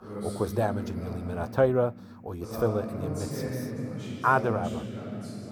or cause damage in your Rataira, or your Tefillah, and your Mitzvahs. Adarabba